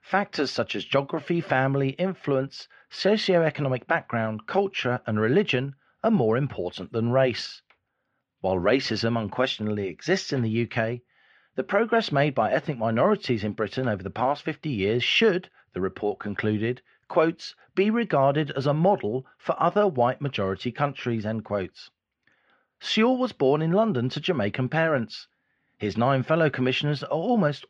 factors such as geography, family, influence, socio-economic background, culture, and religion are more important than race. While racism unquestionably exists in the UK, the progress made by ethnic minorities in Britain over the past 50 years should, the report concluded, quotes, be regarded as a model for other white majority countries. Sewell was born in London to Jamaican parents. His nine fellow commissioners are almost